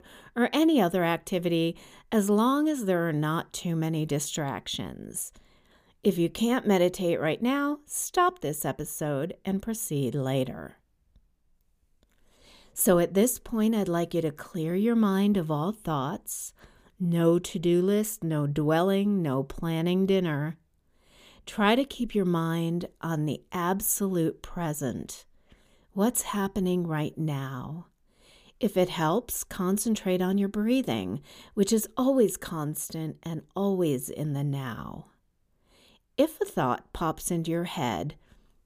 or any other activity as long as there are not too many distractions. If you can't meditate right now, stop this episode and proceed later. So, at this point, I'd like you to clear your mind of all thoughts no to do list, no dwelling, no planning dinner. Try to keep your mind on the absolute present, what's happening right now. If it helps, concentrate on your breathing, which is always constant and always in the now. If a thought pops into your head,